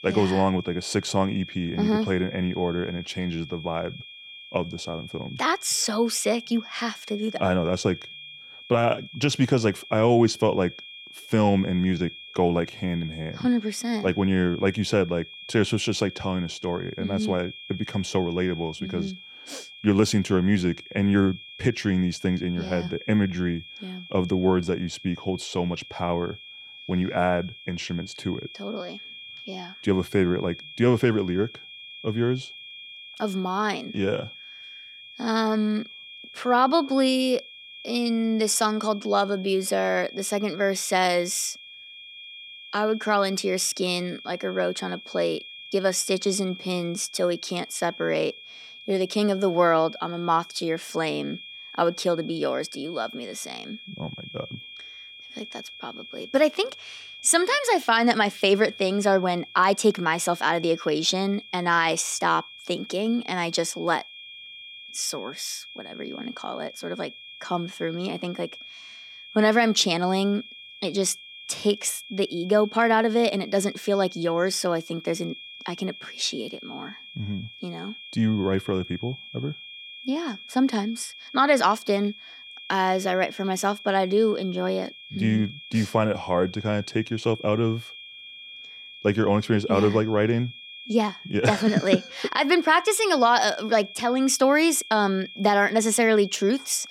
that yeah. goes along with like a six song EP and uh-huh. you can play it in any order and it changes the vibe of the silent film. That's so sick. You have to do that. I know that's like, but I just because like I always felt like film and music go like hand in hand. 100%. Like when you're, like you said, like, so it's just like telling a story and mm-hmm. that's why it becomes so relatable it's because mm-hmm. you're listening to her music and you're picturing these things in your yeah. head. The imagery yeah. of the words that you speak holds so much power when you add instruments to it totally yeah do you have a favorite like do you have a favorite lyric of yours of mine yeah um probably in this song called love abuser the second verse says i would crawl into your skin like a roach on a plate give us stitches and pins till we can't separate you're the king of the world i'm a moth to your flame i would kill to be yours do you love me the same. oh my god like that's probably but i think sometimes i find that my favorite things are when i take myself out of the equation and i stop thinking and i just let source whatever you want to call it sort of like come through me i think like whenever i'm channeling it just takes the ego part out of it and it doesn't feel like yours so i think there's an i can appreciate it more mm-hmm. you know do you write for other people ever yeah sometimes not as often as i write for myself but i do enjoy it do you, do you find it hard to kind of take yourself out of like your own experience out yeah. of like writing? Yeah, yeah. definitely. I've been practicing a lot of like telling stories um, that aren't necessarily truths.